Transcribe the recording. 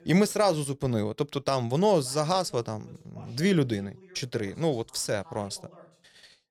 І ми сразу зупинили. Тобто там воно загасло там дві людини чи три, ну от все просто.